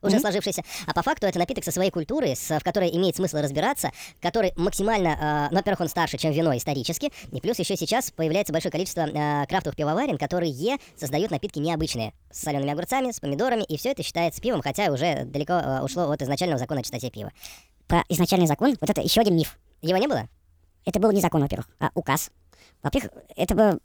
уже mm-hmm. сложившийся. А по факту это напиток со своей культурой, с... в которой имеет смысл разбираться который максимально, э, ну, во-первых, он старше, чем вино исторически. И плюс еще сейчас появляется большое количество э, крафтовых пивоварен, которые создают напитки необычные с солеными огурцами, с помидорами. И все это считается пивом, хотя уже далеко ушло от изначального закона о чистоте пива. Про изначальный закон, вот это еще один миф. Его не было? Это был не закон, во-первых, а указ. Во-первых, это